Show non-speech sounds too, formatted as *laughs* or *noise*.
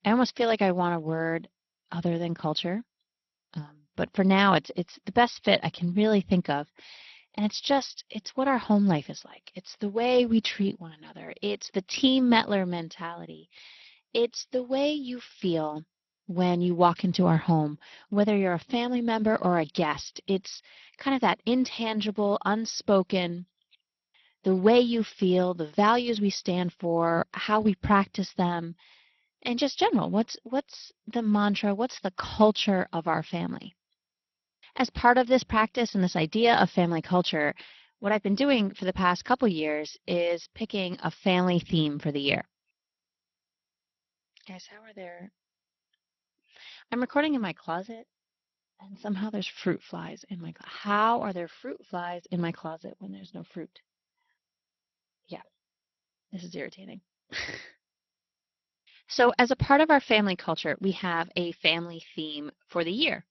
I almost feel like I want a word other than culture um, but for now it's it's the best fit I can really think of and it's just it's what our home life is like it's the way we treat one another it's the team metler mentality it's the way you feel when you walk into our home whether you're a family member or a guest it's kind of that intangible unspoken the way you feel the values we stand for how we practice them and just general what's what's the mantra what's the culture of our family as part of this practice and this idea of family culture, what I've been doing for the past couple years is picking a family theme for the year. Guys, how are there? I'm recording in my closet and somehow there's fruit flies in my closet. How are there fruit flies in my closet when there's no fruit? Yeah. This is irritating. *laughs* so as a part of our family culture, we have a family theme for the year.